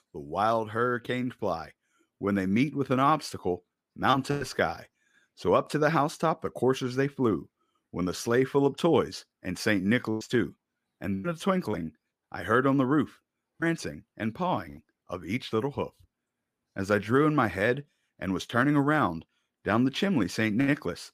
the wild hurricane fly, when they meet with an obstacle, mount to the sky. So up to the housetop the coursers they flew, when the sleigh full of toys and St. Nicholas too, and in a twinkling I heard on the roof, prancing and pawing of each little hoof. As I drew in my head and was turning around, down the chimney St. Nicholas